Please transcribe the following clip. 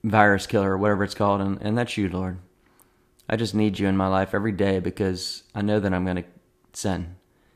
Virus killer, or whatever it's called, and, and that's you, Lord. I just need you in my life every day because I know that I'm going to sin.